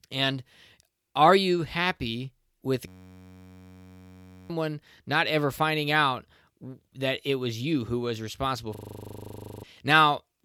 And are you happy with someone not ever finding out that it was you who was responsible Now,